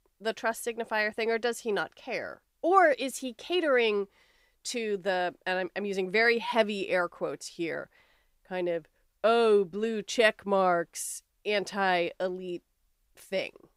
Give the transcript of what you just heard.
the trust signifier thing or does he not care? or is he catering to the, and i'm, I'm using very heavy air quotes here, kind of oh, blue check marks, anti-elite thing?